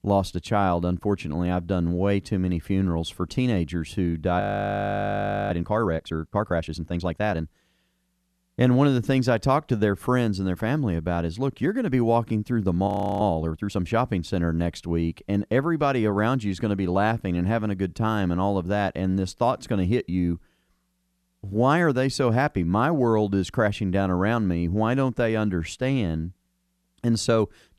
lost a child unfortunately i've done way too many funerals for teenagers who died in car wrecks or car crashes and things like that and and one of the things i talk to their friends and their family about is look you're going to be walking through the mall or through some shopping center next week and everybody around you is going to be laughing and having a good time and all of that and this thought's going to hit you why are they so happy? My world is crashing down around me. Why don't they understand? And so,